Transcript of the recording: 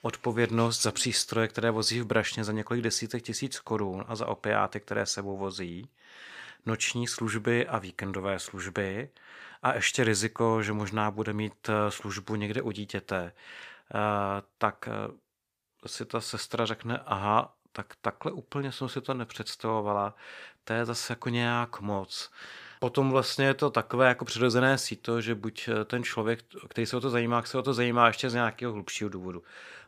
odpovědnost za přístroje, které vozí v brašně, za několik desítek tisíc korun a za opiáty, které sebou vozí, noční služby a víkendové služby, a ještě riziko, že možná bude mít službu někde u dítěte, tak si ta sestra řekne: Aha, tak takhle úplně jsem si to nepředstavovala. To je zase jako nějak moc potom vlastně je to takové jako přirozené síto, že buď ten člověk, který se o to zajímá, se o to zajímá ještě z nějakého hlubšího důvodu.